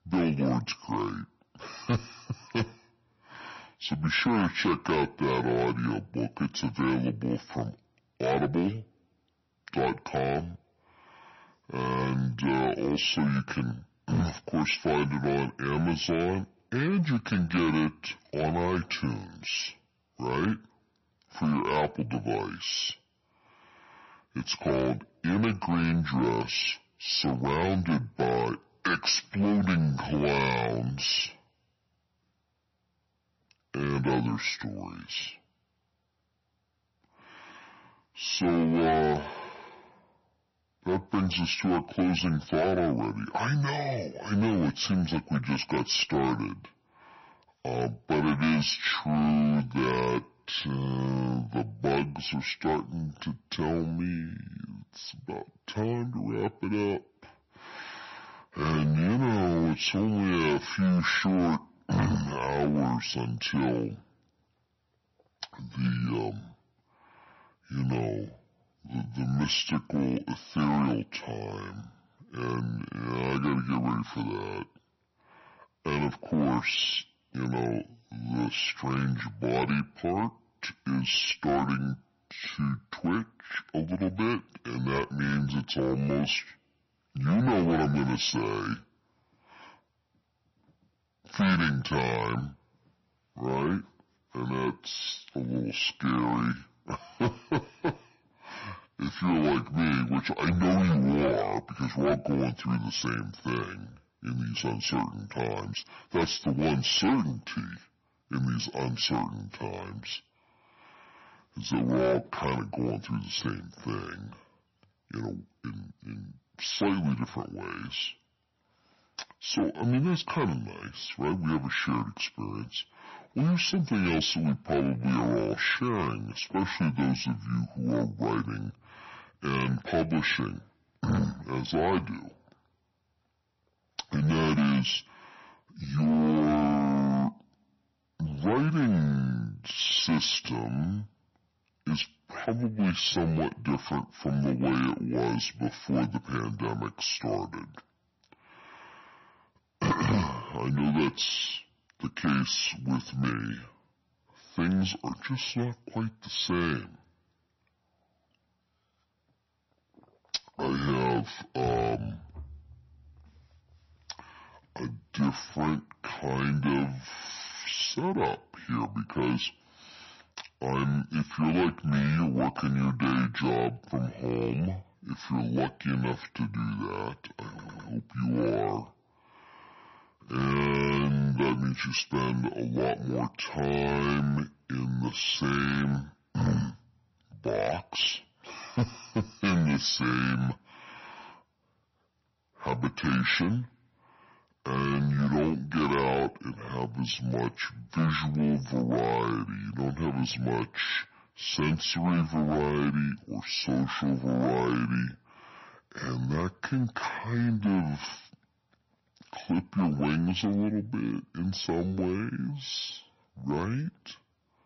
Bill Lord's great. so be sure to check out that audiobook. It's available from audible.com. And uh, also, you can, of course, find it on Amazon and you can get it on iTunes, right? For your Apple device. It's called In a Green Dress, Surrounded by Exploding Clowns, and Other Stories. So uh, that brings us to our closing thought already. I know, I know, it seems like we just got started. Uh, but it is true that uh, the bugs are starting to tell me it's about time to wrap it up. And, you know, it's only a few short hours until the. Um, you know, the, the mystical, ethereal time. And, and I got to get ready for that. And of course, you know, the strange body part is starting to twitch a little bit. And that means it's almost, you know what I'm going to say, feeding time, right? And that's a little scary if you're like me, which I know you are, because we're all going through the same thing in these uncertain times. That's the one certainty in these uncertain times, is that we're all kind of going through the same thing. In, a, in, in slightly different ways. So, I mean, that's kind of nice, right? We have a shared experience. Well, here's something else that we probably are all sharing, especially those of you who are writing and publishing, as I do. And that is your writing system is probably somewhat different from the way it was before the pandemic started. I know that's the case with me, things are just not quite the same. I have um, a different kind of setup here because I'm if you're like me, you're working your day job from home. If you're lucky enough to do that, I hope you are. And that means you spend a lot more time in the same box, in the same habitation, and you don't get out and have as much visual variety. You don't have as much sensory variety or social variety. And that can kind of clip your wings a little bit in some ways, right?